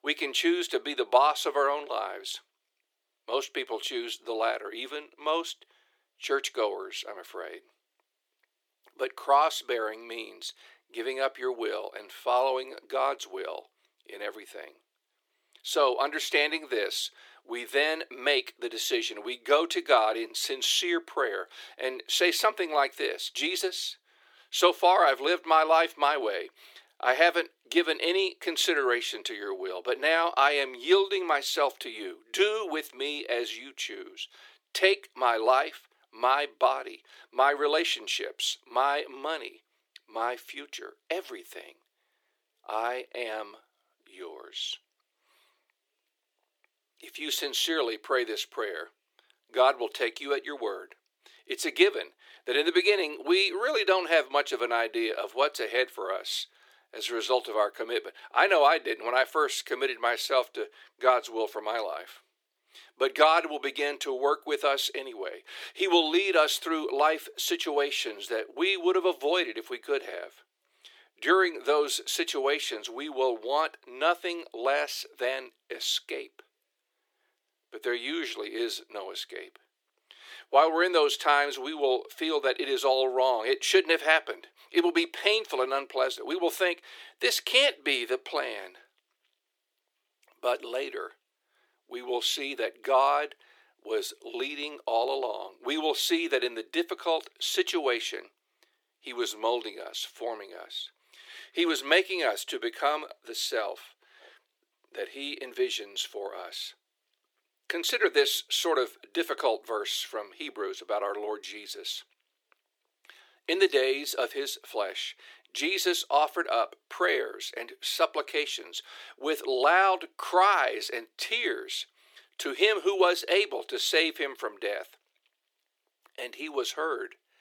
we can choose to be the boss of our own lives. Most people choose the latter, even most churchgoers, I'm afraid. But cross bearing means giving up your will and following God's will in everything. So understanding this, we then make the decision. We go to God in sincere prayer and say something like this Jesus, so far I've lived my life my way. I haven't given any consideration to your will, but now I am yielding myself to you. Do with me as you choose. Take my life, my body, my relationships, my money, my future, everything. I am yours. If you sincerely pray this prayer, God will take you at your word. It's a given that in the beginning, we really don't have much of an idea of what's ahead for us as a result of our commitment. I know I didn't when I first committed myself to God's will for my life. But God will begin to work with us anyway. He will lead us through life situations that we would have avoided if we could have. During those situations, we will want nothing less than escape. But there usually is no escape. While we're in those times, we will feel that it is all wrong. It shouldn't have happened. It will be painful and unpleasant. We will think, this can't be the plan. But later, we will see that God was leading all along. We will see that in the difficult situation, He was molding us, forming us. He was making us to become the self that He envisions for us. Consider this sort of difficult verse from Hebrews about our Lord Jesus. In the days of his flesh, Jesus offered up prayers and supplications with loud cries and tears to him who was able to save him from death. And he was heard